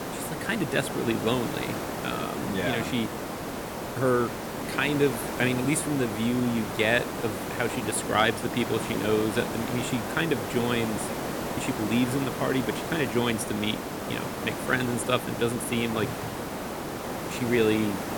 she's, like, kind of desperately lonely. Um yeah. You know, she, her kind of i mean at least from the view you get of how she describes the people she knows at the i mean she kind of joins she believes in the party but she kind of joins to meet you know make friends and stuff and doesn't seem like she really